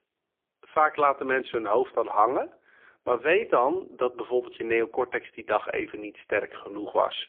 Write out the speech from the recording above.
vaak laten mensen hun hoofd dan hangen. Maar weet dan dat bijvoorbeeld je neocortex die dag even niet sterk genoeg was.